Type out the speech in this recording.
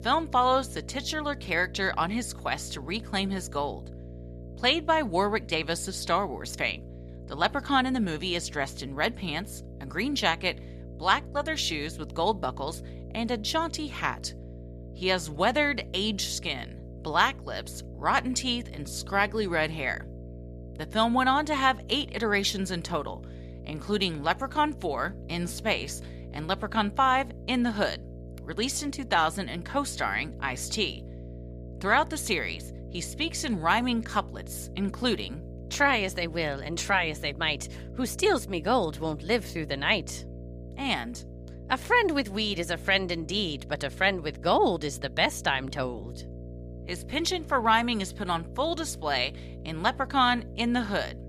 film follows the titular character on his quest to reclaim his gold. Played by Warwick Davis of Star Wars fame, the leprechaun in the movie is dressed in red pants, a green jacket, black leather shoes with gold buckles, and a jaunty hat. He has weathered, aged skin, black lips, rotten teeth, and scraggly red hair. The film went on to have eight iterations in total, including Leprechaun 4 In Space and Leprechaun 5 In the Hood, released in 2000 and co starring Ice T. Throughout the series, he speaks in rhyming couplets, including Try as they will and try as they might, who steals me gold won't live through the night. And A friend with weed is a friend indeed, but a friend with gold is the best I'm told his penchant for rhyming is put on full display in leprechaun in the hood